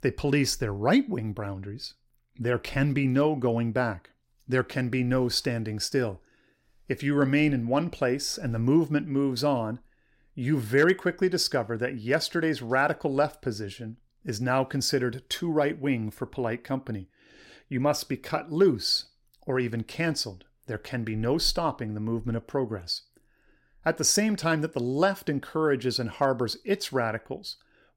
They police their right wing boundaries. There can be no going back, there can be no standing still. If you remain in one place and the movement moves on, you very quickly discover that yesterday's radical left position. Is now considered too right wing for polite company. You must be cut loose or even canceled. There can be no stopping the movement of progress. At the same time that the left encourages and harbors its radicals